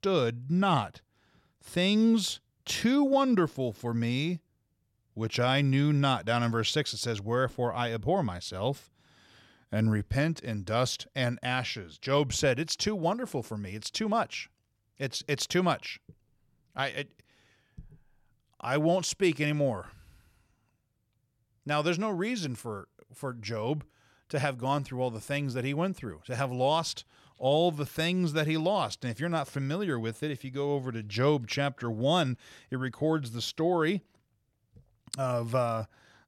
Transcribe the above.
not, things too wonderful for me. Which I knew not. Down in verse six it says, Wherefore I abhor myself and repent in dust and ashes. Job said, It's too wonderful for me. It's too much. It's it's too much. I, I I won't speak anymore. Now there's no reason for for Job to have gone through all the things that he went through, to have lost all the things that he lost. And if you're not familiar with it, if you go over to Job chapter one, it records the story of uh,